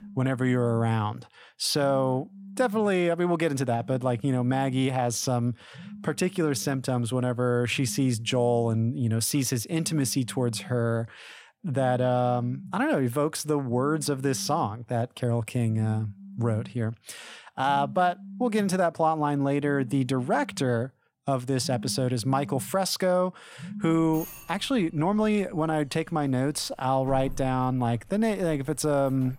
whenever you're around so definitely i mean we'll get into that but like you know maggie has some particular symptoms whenever she sees Joel and you know sees his intimacy towards her that um i don't know evokes the words of this song that carol king uh, wrote here uh, but we'll get into that plot line later the director of this episode is michael fresco who Actually, normally when I take my notes, I'll write down like the name, like if it's um